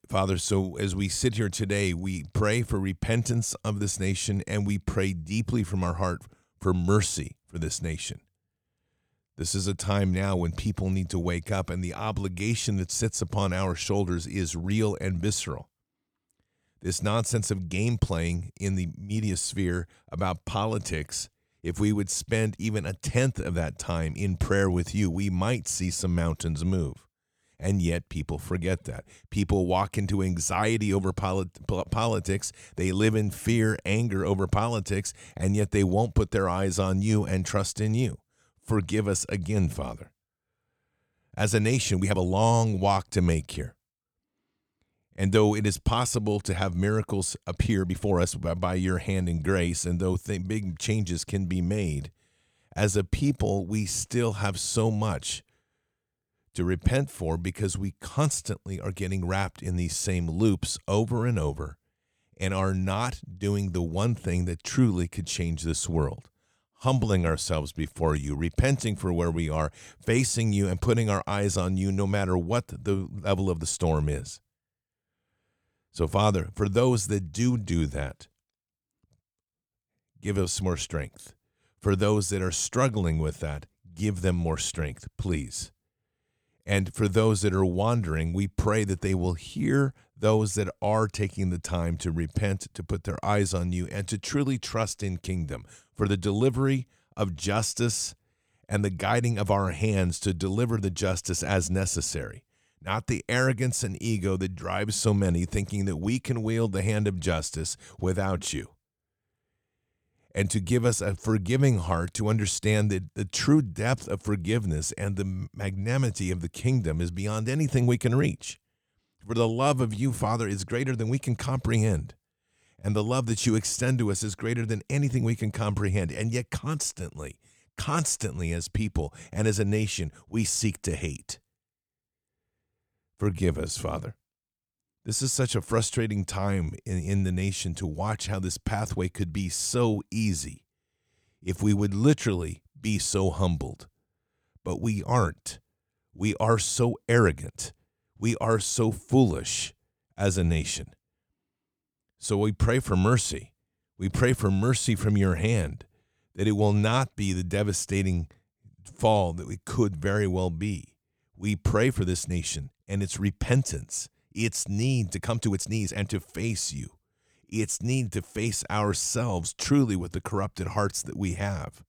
Father, so as we sit here today, we pray for repentance of this nation and we pray deeply from our heart for mercy for this nation. This is a time now when people need to wake up, and the obligation that sits upon our shoulders is real and visceral. This nonsense of game playing in the media sphere about politics, if we would spend even a tenth of that time in prayer with you, we might see some mountains move. And yet, people forget that. People walk into anxiety over polit- politics. They live in fear, anger over politics, and yet they won't put their eyes on you and trust in you. Forgive us again, Father. As a nation, we have a long walk to make here. And though it is possible to have miracles appear before us by, by your hand and grace, and though th- big changes can be made, as a people, we still have so much to repent for because we constantly are getting wrapped in these same loops over and over and are not doing the one thing that truly could change this world. Humbling ourselves before you, repenting for where we are, facing you and putting our eyes on you no matter what the level of the storm is. So, Father, for those that do do that, give us more strength. For those that are struggling with that, give them more strength, please. And for those that are wandering, we pray that they will hear those that are taking the time to repent to put their eyes on you and to truly trust in kingdom for the delivery of justice and the guiding of our hands to deliver the justice as necessary not the arrogance and ego that drives so many thinking that we can wield the hand of justice without you and to give us a forgiving heart to understand that the true depth of forgiveness and the magnanimity of the kingdom is beyond anything we can reach for the love of you, Father, is greater than we can comprehend. And the love that you extend to us is greater than anything we can comprehend. And yet, constantly, constantly, as people and as a nation, we seek to hate. Forgive us, Father. This is such a frustrating time in, in the nation to watch how this pathway could be so easy if we would literally be so humbled. But we aren't. We are so arrogant. We are so foolish as a nation. So we pray for mercy. We pray for mercy from your hand that it will not be the devastating fall that we could very well be. We pray for this nation and its repentance, its need to come to its knees and to face you, its need to face ourselves truly with the corrupted hearts that we have,